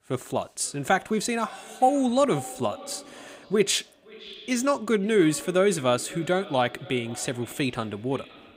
for floods in fact we've seen a whole lot of floods which is not good news for those of us who don't like being several feet underwater